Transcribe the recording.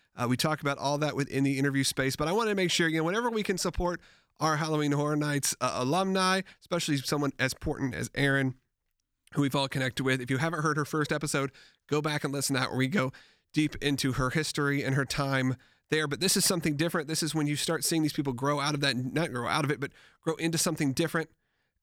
Uh, we talk about all that within the interview space, but I want to make sure you know, whenever we can support our Halloween Horror Nights uh, alumni, especially someone as important as Erin, who we've all connected with. If you haven't heard her first episode, go back and listen to that where we go deep into her history and her time there. But this is something different. This is when you start seeing these people grow out of that, not grow out of it, but grow into something different